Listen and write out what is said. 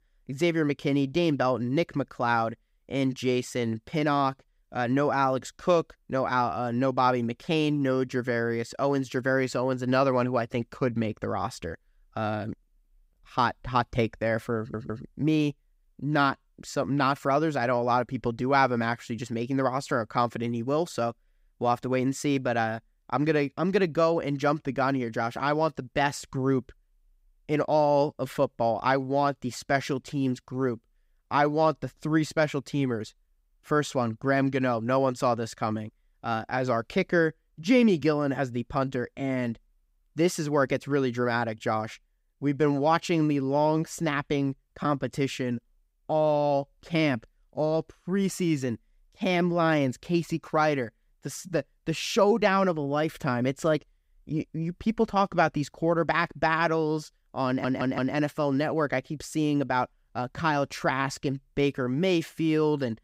Xavier McKinney, Dane Belton, Nick McLeod, and Jason Pinnock. Uh, no Alex Cook, no Al- uh no Bobby McCain, no Javarius Owens. Javarius Owens, another one who I think could make the roster. Uh, hot, hot take there for me. Not some not for others. I know a lot of people do have him actually just making the roster. I'm confident he will. So we'll have to wait and see. But uh I'm gonna I'm gonna go and jump the gun here, Josh. I want the best group in all of football. I want the special teams group. I want the three special teamers. First one, Graham Gano. No one saw this coming. Uh, as our kicker, Jamie Gillen as the punter, and this is where it gets really dramatic, Josh. We've been watching the long snapping competition all camp, all preseason. Cam Lyons, Casey Kreider the the showdown of a lifetime it's like you, you people talk about these quarterback battles on NFL Network I keep seeing about uh, Kyle Trask and Baker Mayfield and